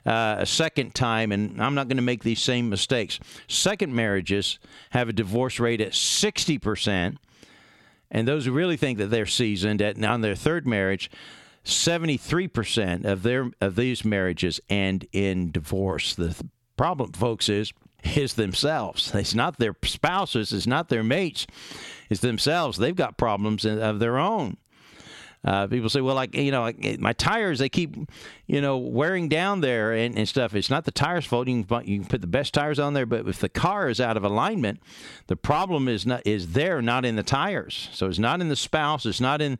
uh, a second time, and I'm not going to make these same mistakes." Second marriages have a divorce rate at sixty percent, and those who really think that they're seasoned at on their third marriage. Seventy-three percent of their of these marriages end in divorce. The problem, folks, is, is themselves. It's not their spouses. It's not their mates. It's themselves. They've got problems of their own. Uh, people say, "Well, like you know, like, my tires—they keep you know wearing down there and, and stuff." It's not the tires' fault. You you can put the best tires on there, but if the car is out of alignment. The problem is not is there not in the tires. So it's not in the spouse, it's not in